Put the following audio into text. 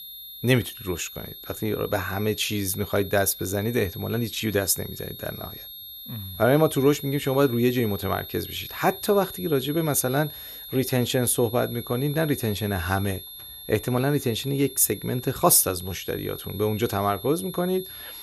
نمیتونی رشد کنید وقتی به همه چیز میخواید دست بزنید احتمالاً هیچ دست نمیزنید در نهایت برای ما تو روش میگیم شما باید روی جایی متمرکز بشید حتی وقتی راجع به مثلا ریتنشن صحبت میکنید نه ریتنشن همه احتمالا ریتنشن یک سگمنت خاص از مشتریاتون به اونجا تمرکز میکنید